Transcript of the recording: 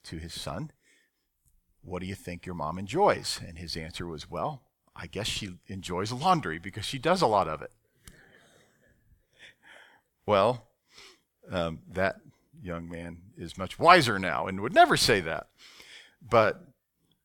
to his son, What do you think your mom enjoys? And his answer was, Well, I guess she enjoys laundry because she does a lot of it. Well, um, that young man is much wiser now and would never say that. But